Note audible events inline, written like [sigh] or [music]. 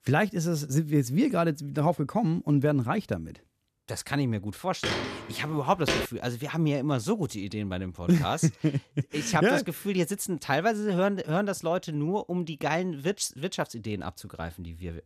Vielleicht ist es, sind wir gerade darauf gekommen und werden reich damit. Das kann ich mir gut vorstellen. Ich habe überhaupt das Gefühl, also wir haben ja immer so gute Ideen bei dem Podcast. Ich habe [laughs] ja. das Gefühl, hier sitzen teilweise, hören, hören das Leute nur, um die geilen Wirtschaftsideen abzugreifen, die wir,